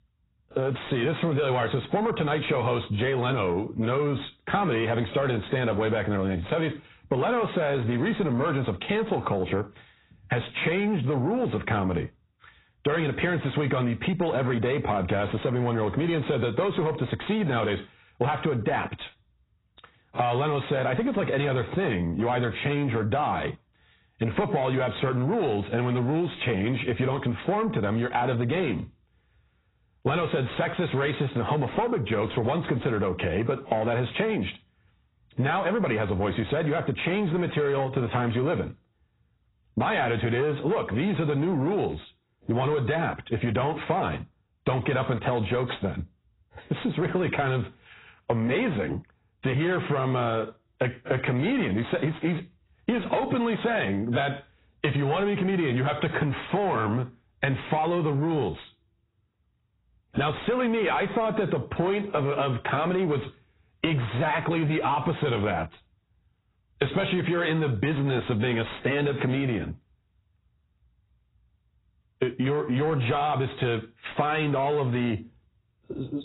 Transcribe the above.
Let's see. This is from the Daily Wire. It says, Former Tonight Show host Jay Leno knows comedy, having started in stand up way back in the early 1970s. But Leno says the recent emergence of cancel culture has changed the rules of comedy. During an appearance this week on the People Every Day podcast, the 71 year old comedian said that those who hope to succeed nowadays will have to adapt. Uh, Leno said, I think it's like any other thing you either change or die. In football, you have certain rules. And when the rules change, if you don't conform to them, you're out of the game. Leno said sexist, racist, and homophobic jokes were once considered okay, but all that has changed. Now everybody has a voice, he said, you have to change the material to the times you live in. My attitude is: look, these are the new rules. You want to adapt. If you don't, fine. Don't get up and tell jokes then. This is really kind of amazing to hear from a, a, a comedian who he's he is openly saying that if you want to be a comedian, you have to conform and follow the rules. Now, silly me, I thought that the point of, of comedy was exactly the opposite of that, especially if you're in the business of being a stand up comedian. Your, your job is to find all of the